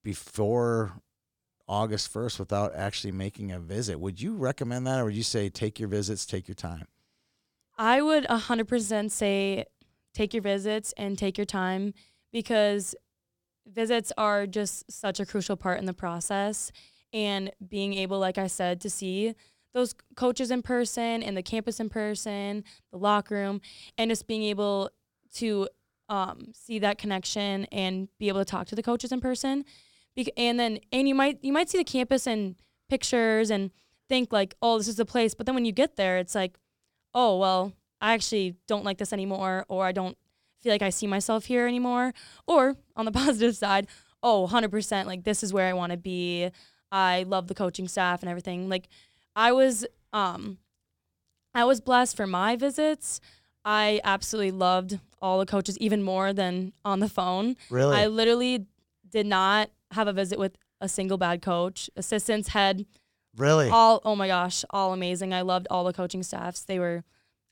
before August 1st without actually making a visit. Would you recommend that or would you say take your visits, take your time? I would a hundred percent say take your visits and take your time because visits are just such a crucial part in the process and being able, like I said, to see those coaches in person and the campus in person, the locker room, and just being able to um, see that connection and be able to talk to the coaches in person. Be- and then, and you might, you might see the campus in pictures and think like, Oh, this is the place. But then when you get there, it's like, Oh, well, I actually don't like this anymore or I don't feel like I see myself here anymore. Or on the positive side, Oh, hundred percent. Like this is where I want to be. I love the coaching staff and everything. Like, I was um, I was blessed for my visits. I absolutely loved all the coaches even more than on the phone. Really, I literally did not have a visit with a single bad coach. Assistants, head, really, all oh my gosh, all amazing. I loved all the coaching staffs. They were